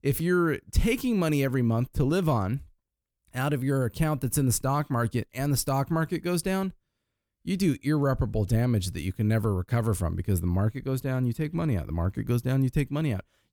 If you're taking money every month to live on, out of your account that's in the stock market and the stock market goes down you do irreparable damage that you can never recover from because the market goes down you take money out the market goes down you take money out